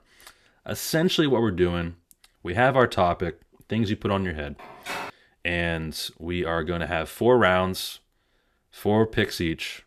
essentially what we're doing we have our topic things you put on your head and we are going to have four rounds four picks each